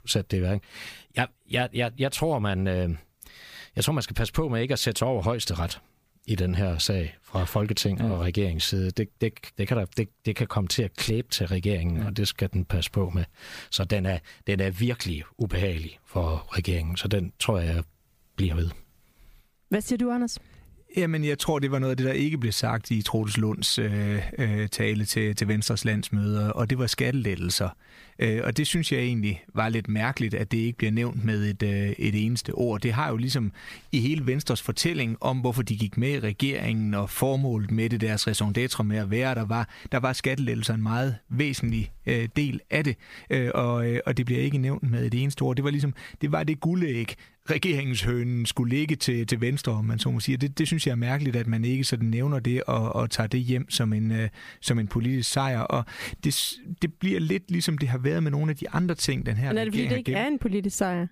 sat det i Ja, jeg, jeg, jeg, jeg tror man uh, jeg tror, man skal passe på med ikke at sætte sig over højesteret i den her sag. Fra Folketing ja. og regeringsside, det det, det, det det kan komme til at klæbe til regeringen, ja. og det skal den passe på med. Så den er, den er virkelig ubehagelig for regeringen, så den tror jeg bliver ved. Hvad siger du Anders? Jamen, jeg tror det var noget af det der ikke blev sagt i trodslunds øh, øh, tale til til venstres landsmøder, og det var skattelettelser og det synes jeg egentlig var lidt mærkeligt at det ikke bliver nævnt med et et eneste ord. Det har jo ligesom i hele venstres fortælling om hvorfor de gik med i regeringen og formålet med det deres raison d'être med at være, der var der var skattelettelser en meget væsentlig del af det. Og, og det bliver ikke nævnt med et eneste ord. Det var ligesom, det var det ikke? Regeringens høn skulle ligge til til venstre. Om man så må sige, det, det synes jeg er mærkeligt, at man ikke sådan nævner det og, og tager det hjem som en, øh, som en politisk sejr. Og det, det bliver lidt ligesom det har været med nogle af de andre ting den her. Men er det fordi det ikke er er en politisk sejr.